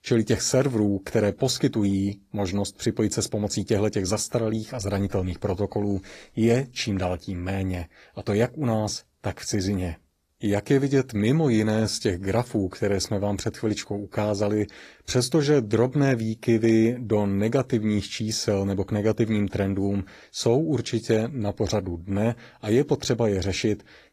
čili těch serverů, které poskytují možnost připojit se s pomocí těchto zastaralých a zranitelných protokolů, je čím dál tím méně. A to jak u nás, tak v cizině. Jak je vidět mimo jiné z těch grafů, které jsme vám před chviličkou ukázali, přestože drobné výkyvy do negativních čísel nebo k negativním trendům jsou určitě na pořadu dne a je potřeba je řešit,